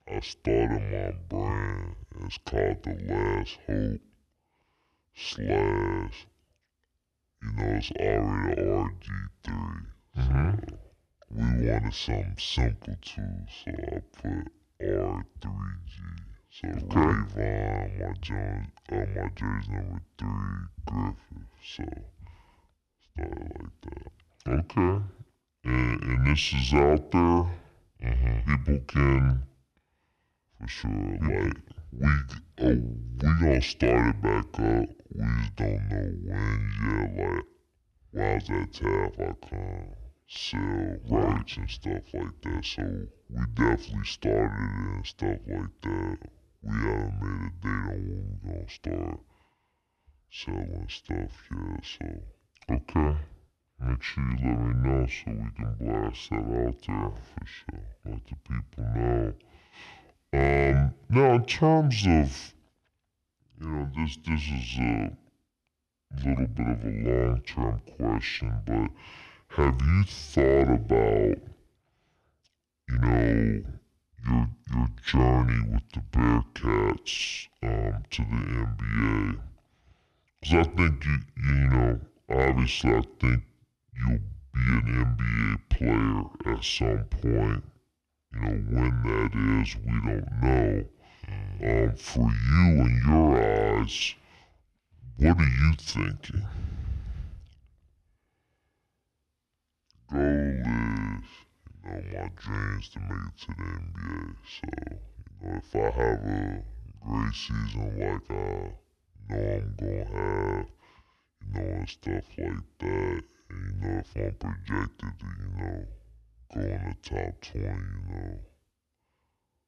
I started my brand. It's called the Last Hope Slash. You know, it's already R G three, so mm-hmm. we wanted something simple too. So I put R three G. So okay. Rayvon, my Jones, uh, my J's number three, Griffith. So started like that. Okay, and, and this is out there. Mm-hmm. People can for sure like can. we uh, we gonna start it back up. We just don't know when yet. Like when I was at TAF, I can sell rights and stuff like that. So we definitely started it and stuff like that. We haven't made a date on when we are gonna start selling stuff yet. So okay. Make sure you let me know so we can blast that out there for sure. Let the people know. um Now, in terms of, you know, this this is a little bit of a long term question, but have you thought about, you know, your your journey with the Bearcats um, to the NBA? Because I think you you know, obviously, I think you'll be an NBA player at some point. You know, when that is, we don't know. Mm. Um, for you and your eyes, what are you thinking? goal is you know my dream is to make it to the nba so you know if i have a great season like i know i'm gonna have you know and stuff like that and you know if i'm projected to you know go in the top 20 you know